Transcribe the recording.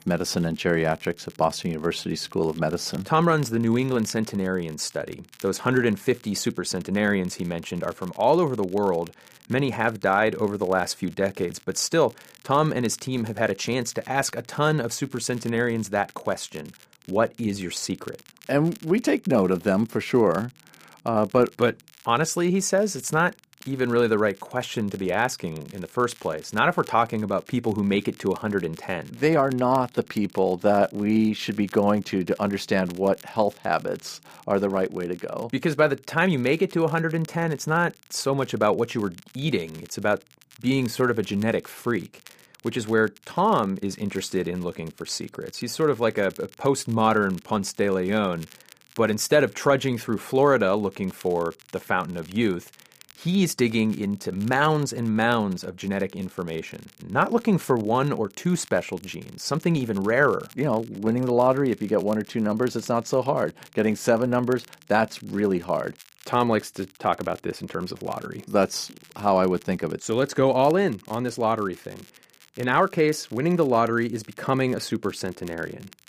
medicine and geriatrics at Boston University School of Medicine. Tom runs the New England Centenarian study. Those hundred and fifty supercentenarians he mentioned are from all over the world. Many have died over the last few decades, but still Tom and his team have had a chance to ask a ton of supercentenarians that question: What is your secret and We take note of them for sure uh, but but honestly, he says it's not even really the right question to be asking in the first place not if we're talking about people who make it to 110 they are not the people that we should be going to to understand what health habits are the right way to go because by the time you make it to 110 it's not so much about what you were eating it's about being sort of a genetic freak which is where tom is interested in looking for secrets he's sort of like a, a postmodern ponce de leon but instead of trudging through florida looking for the fountain of youth he's digging into mounds and mounds of genetic information, not looking for one or two special genes, something even rarer. you know, winning the lottery, if you get one or two numbers, it's not so hard. getting seven numbers, that's really hard. tom likes to talk about this in terms of lottery. that's how i would think of it. so let's go all in on this lottery thing. in our case, winning the lottery is becoming a supercentenarian.